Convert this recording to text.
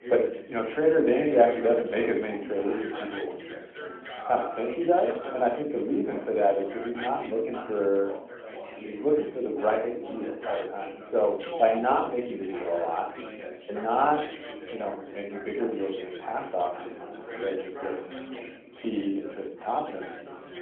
but, you know, Trader Danny actually doesn't make as many trades as people kind of think he does. And I think the reason for that is because he's not looking for he's looking for the right deal all the time. And so by not making the deal a lot and not, you know, making bigger deals in this past offseason and instead just getting Teague and Tristan Thompson,